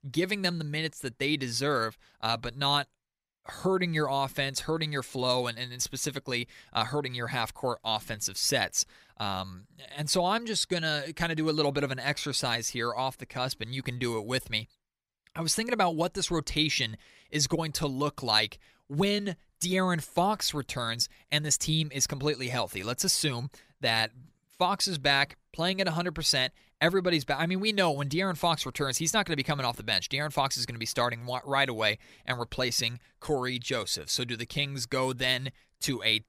giving them the minutes that they deserve, uh, but not hurting your offense, hurting your flow, and, and specifically uh, hurting your half court offensive sets. Um, and so I'm just going to kind of do a little bit of an exercise here off the cusp, and you can do it with me. I was thinking about what this rotation is going to look like when De'Aaron Fox returns and this team is completely healthy. Let's assume that Fox is back playing at 100%. Everybody's back. I mean, we know when De'Aaron Fox returns, he's not going to be coming off the bench. De'Aaron Fox is going to be starting right away and replacing Corey Joseph. So, do the Kings go then to a